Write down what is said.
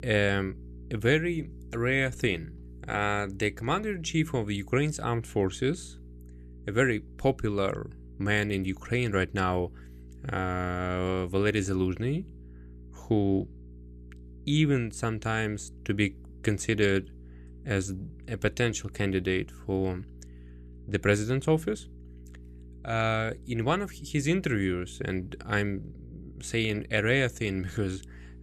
a, a very rare thing. Uh, the commander-in-chief of the Ukraine's armed forces, a very popular man in Ukraine right now, uh, Valery Zeluzhny, who even sometimes to be considered as a potential candidate for the president's office, uh, in one of his interviews, and I'm saying a rare thing because